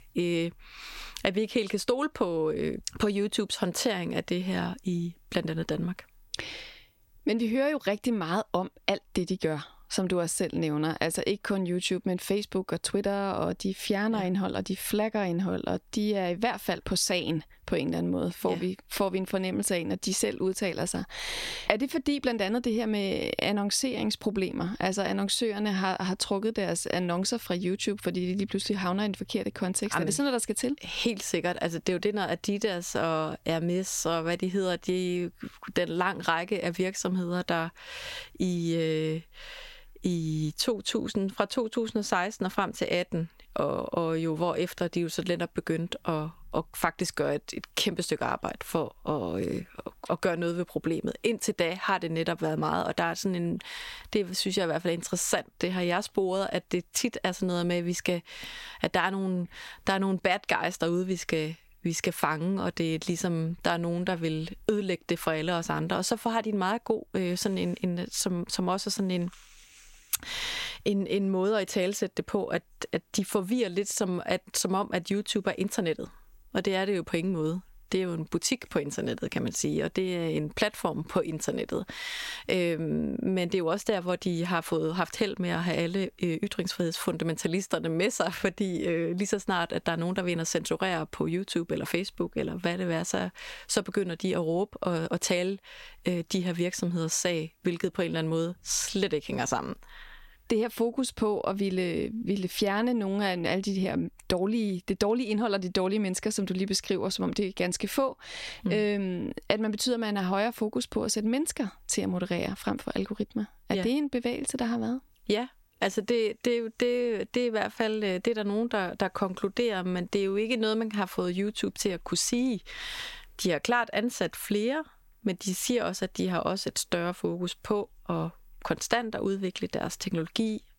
øh, at vi ikke helt kan stole på øh, på YouTubes håndtering af det her i blandt andet Danmark. Men vi hører jo rigtig meget om alt det de gør som du også selv nævner, altså ikke kun YouTube, men Facebook og Twitter, og de fjerner ja. indhold, og de flagger indhold, og de er i hvert fald på sagen, på en eller anden måde, får, ja. vi, får vi en fornemmelse af, når de selv udtaler sig. Er det fordi blandt andet det her med annonceringsproblemer? Altså, annoncørerne har, har trukket deres annoncer fra YouTube, fordi de lige pludselig havner forkert i den forkerte kontekst? Er det sådan noget, der skal til? Helt sikkert. Altså, det er jo det, når Adidas og Hermes og hvad de hedder, De den lang række af virksomheder, der i... Øh i 2000, fra 2016 og frem til 18 og, og, jo hvor efter de er jo så let begyndt at, at, faktisk gøre et, et, kæmpe stykke arbejde for at, at, gøre noget ved problemet. Indtil da har det netop været meget, og der er sådan en, det synes jeg i hvert fald er interessant, det har jeg sporet, at det tit er sådan noget med, at, vi skal, at der, er nogle, der er nogle bad guys derude, vi skal vi skal fange, og det er ligesom, der er nogen, der vil ødelægge det for alle os andre. Og så har de en meget god, sådan en, en, som, som også er sådan en, en, en måde at i tale sætte det på, at, at de forvirrer lidt, som, at, som om, at YouTube er internettet. Og det er det jo på ingen måde. Det er jo en butik på internettet, kan man sige, og det er en platform på internettet. Øhm, men det er jo også der, hvor de har fået haft held med at have alle øh, ytringsfrihedsfundamentalisterne med sig, fordi øh, lige så snart, at der er nogen, der vil censurere på YouTube eller Facebook, eller hvad det er så, så begynder de at råbe og, og tale øh, de her virksomheders sag, hvilket på en eller anden måde slet ikke hænger sammen. Det her fokus på at ville, ville fjerne nogle af alle de her dårlige det dårlige indhold og de dårlige mennesker, som du lige beskriver, som om det er ganske få. Mm. Øhm, at man betyder, at man har højere fokus på at sætte mennesker til at moderere frem for algoritmer. Er ja. det en bevægelse, der har været? Ja, altså det, det, det, det er jo i hvert fald, det er der nogen, der, der konkluderer, men det er jo ikke noget, man har fået YouTube til at kunne sige. De har klart ansat flere, men de siger også, at de har også et større fokus på at konstant at udvikle deres teknologi,